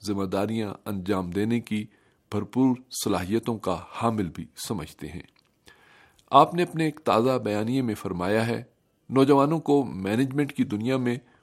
ذمہ داریاں انجام دینے کی بھرپور صلاحیتوں کا حامل بھی سمجھتے ہیں آپ نے اپنے ایک تازہ بیانیے میں فرمایا ہے نوجوانوں کو مینجمنٹ کی دنیا میں